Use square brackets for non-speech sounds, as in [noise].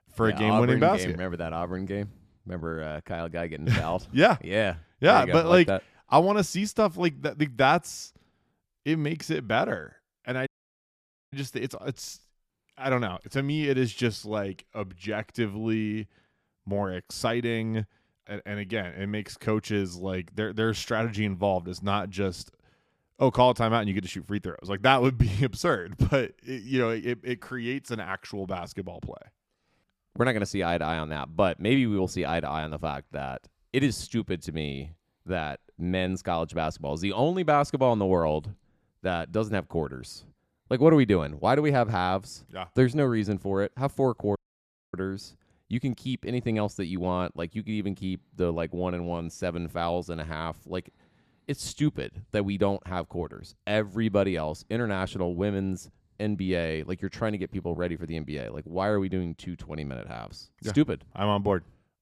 for a yeah, game winning basket remember that auburn game remember uh kyle guy getting fouled [laughs] yeah yeah yeah but I like, like i want to see stuff like that like, that's it makes it better and i just it's it's I don't know. To me, it is just like objectively more exciting. And, and again, it makes coaches like their their strategy involved is not just, oh, call a timeout and you get to shoot free throws. Like that would be absurd. But, it, you know, it, it creates an actual basketball play. We're not going to see eye to eye on that, but maybe we will see eye to eye on the fact that it is stupid to me that men's college basketball is the only basketball in the world that doesn't have quarters like what are we doing why do we have halves yeah. there's no reason for it have four quarters you can keep anything else that you want like you could even keep the like one and one seven fouls and a half like it's stupid that we don't have quarters everybody else international women's nba like you're trying to get people ready for the nba like why are we doing two 20 minute halves yeah. stupid i'm on board